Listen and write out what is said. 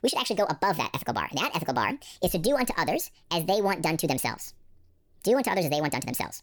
we should actually go above that ethical bar and that ethical bar is to do unto others as they want done to themselves do unto others as they want done to themselves